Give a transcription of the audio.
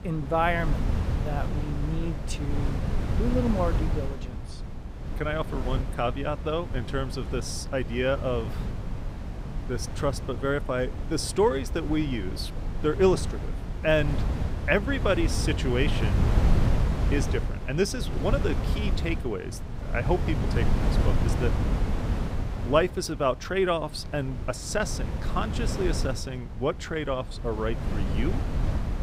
environment that we need to do a little more due diligence can I offer one caveat though in terms of this idea of this trust but verify the stories that we use they're illustrative and everybody's situation is different and this is one of the key takeaways i hope people take from this book is that life is about trade-offs and assessing consciously assessing what trade-offs are right for you